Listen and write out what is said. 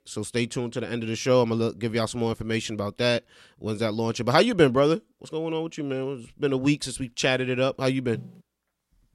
So stay tuned to the end of the show. I'm gonna look, give y'all some more information about that. When's that launching? But how you been, brother? What's going on with you, man? It's been a week since we chatted it up. How you been?